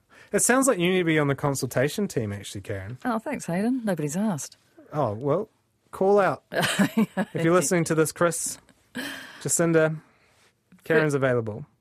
It sounds like you need to be on the consultation team, actually, Karen. Oh, thanks, Hayden. Nobody's asked. Oh, well, call out. if you're listening to this, Chris, Jacinda. Karen's uh, available.